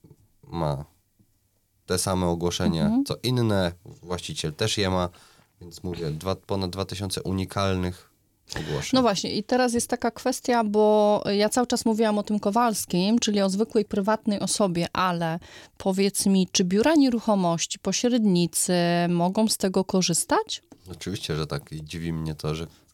ma te same ogłoszenia mm-hmm. co inne. Właściciel też je ma, więc mówię, dwa, ponad 2000 unikalnych ogłoszeń. No właśnie, i teraz jest taka kwestia bo ja cały czas mówiłam o tym Kowalskim, czyli o zwykłej prywatnej osobie, ale powiedz mi, czy biura nieruchomości, pośrednicy mogą z tego korzystać? Oczywiście, że tak dziwi mnie to, że